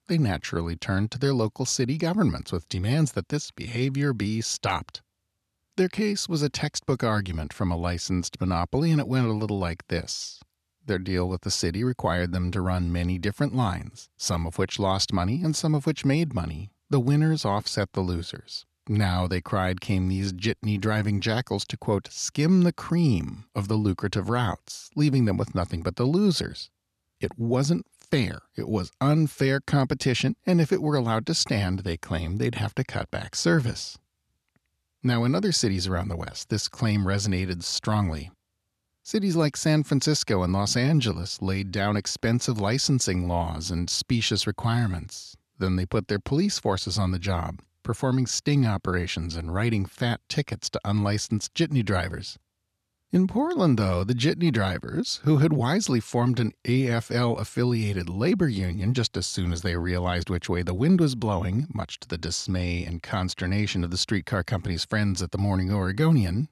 they naturally turned to their local city governments with demands that this behavior be stopped. Their case was a textbook argument from a licensed monopoly, and it went a little like this Their deal with the city required them to run many different lines, some of which lost money and some of which made money. The winners offset the losers. Now, they cried, came these jitney driving jackals to, quote, skim the cream of the lucrative routes, leaving them with nothing but the losers. It wasn't fair. It was unfair competition. And if it were allowed to stand, they claimed, they'd have to cut back service. Now, in other cities around the West, this claim resonated strongly. Cities like San Francisco and Los Angeles laid down expensive licensing laws and specious requirements. Then they put their police forces on the job. Performing sting operations and writing fat tickets to unlicensed jitney drivers. In Portland, though, the jitney drivers, who had wisely formed an AFL affiliated labor union just as soon as they realized which way the wind was blowing, much to the dismay and consternation of the streetcar company's friends at the Morning Oregonian,